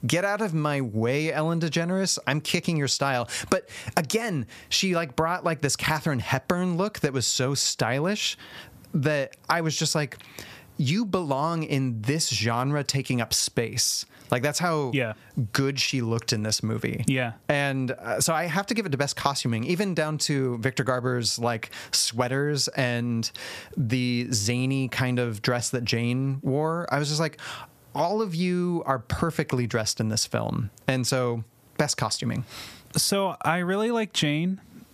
get out of my way, Ellen DeGeneres. I'm kicking your style. But again, she like brought like this Catherine Hepburn look that was so stylish that I was just like, you belong in this genre taking up space. Like, that's how yeah. good she looked in this movie. Yeah. And so I have to give it to best costuming, even down to Victor Garber's like sweaters and the zany kind of dress that Jane wore. I was just like, all of you are perfectly dressed in this film. And so, best costuming. So, I really like Jane